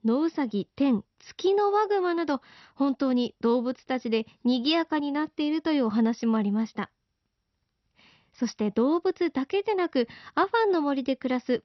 ノウサギ、天月のワグマなど本当に動物たちで賑やかになっているというお話もありましたそして動物だけでなくアファンの森で暮らす